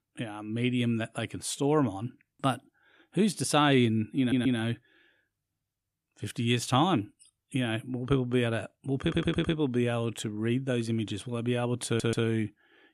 you know, medium that they can store them on, but Who's to say in you know fifty years time? You know, will people be able to? Will people be able to read those images? Will they be able to?